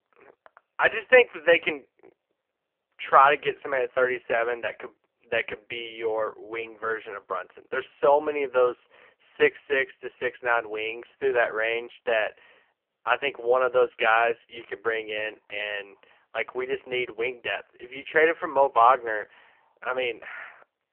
I just think that they can try to get somebody at thirty-seven that could that could be your wing version of Brunson. There's so many of those six-six to six-nine wings through that range that. I think one of those guys you could bring in, and like we just need wink depth. If you trade it for Mo Wagner, I mean,